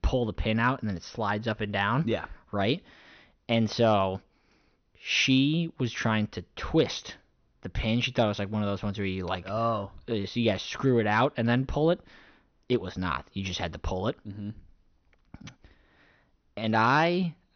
pull the pin out and then it slides up and down. Yeah, right. And so she was trying to twist the pin. She thought it was like one of those ones where you like oh so you guys screw it out and then pull it. It was not. You just had to pull it. Mm-hmm. And I.